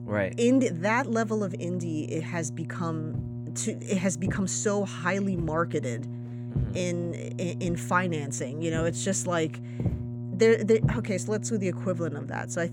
right in Indi- that level of indie it has become to it has become so highly marketed mm-hmm. in, in in financing you know it's just like there, they okay. So let's do the equivalent of that. So I